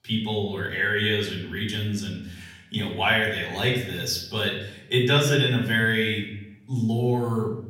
people or areas and regions, and you know, why are they like this? But it does it in a very lore,